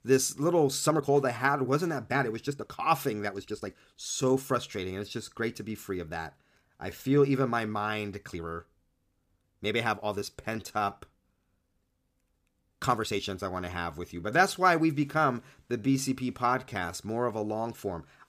this little summer cold I had wasn't that bad. It was just the coughing that was just like so frustrating. And it's just great to be free of that. I feel even my mind clearer. Maybe I have all this pent-up. Conversations I want to have with you. But that's why we've become the BCP podcast, more of a long form.